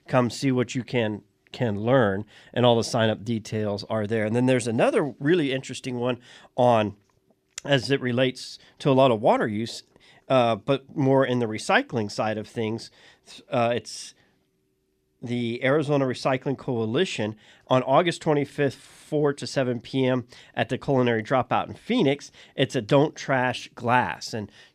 come see what you can. Can learn, and all the sign up details are there. And then there's another really interesting one on as it relates to a lot of water use, uh, but more in the recycling side of things. Uh, it's the Arizona Recycling Coalition on August 25th, 4 to 7 p.m. at the Culinary Dropout in Phoenix. It's a don't trash glass. And